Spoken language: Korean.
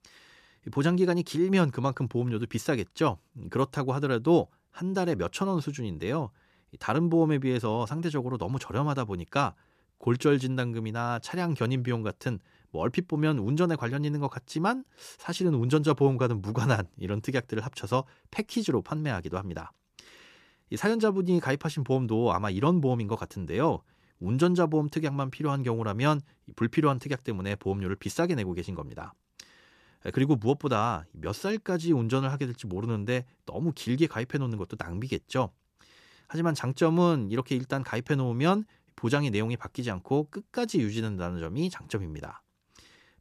보장기간이 길면 그만큼 보험료도 비싸겠죠. 그렇다고 하더라도 한 달에 몇천원 수준인데요. 다른 보험에 비해서 상대적으로 너무 저렴하다 보니까 골절 진단금이나 차량 견인 비용 같은 뭐 얼핏 보면 운전에 관련 있는 것 같지만 사실은 운전자 보험과는 무관한 이런 특약들을 합쳐서 패키지로 판매하기도 합니다. 사연자 분이 가입하신 보험도 아마 이런 보험인 것 같은데요. 운전자 보험 특약만 필요한 경우라면 이 불필요한 특약 때문에 보험료를 비싸게 내고 계신 겁니다. 그리고 무엇보다 몇 살까지 운전을 하게 될지 모르는데 너무 길게 가입해 놓는 것도 낭비겠죠. 하지만 장점은 이렇게 일단 가입해 놓으면. 보장의 내용이 바뀌지 않고 끝까지 유지된다는 점이 장점입니다.